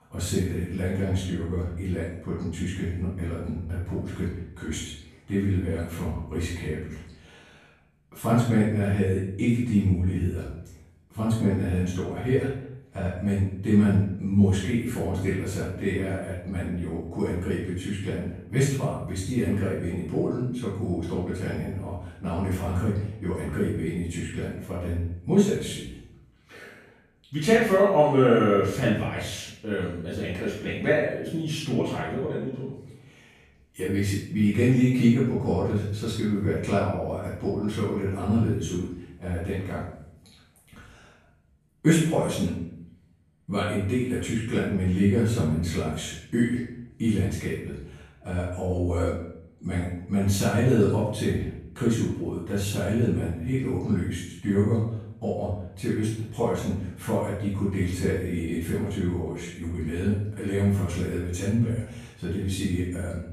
og sætte landgangsstyrker i land på den tyske eller den polske kyst. Det ville være for risikabelt. Franskmændene havde ikke de muligheder. Franskmændene havde en stor her, men det, man måske forestiller sig, det er, at man jo kunne angribe Tyskland vestfra. Hvis de angreb ind i Polen, så kunne Storbritannien og navnlig Frankrig jo angribe ind i Tyskland fra den modsatte side. Vi talte før om øh, Fall Weiss øh, altså angrebsplan. Hvad er sådan i store træk? Hvad går den ud på? Ja, hvis vi igen lige kigger på kortet, så skal vi være klar over, at Polen så lidt anderledes ud af dengang. Østpreussen var en del af Tyskland, men ligger som en slags ø i landskabet. Og, og man, man sejlede op til krigsudbruddet, der sejlede man helt åbenlyst styrker over til Østprøjsen, for at de kunne deltage i et 25-års jubilæum forslaget ved Tandenberg. Så det vil sige, at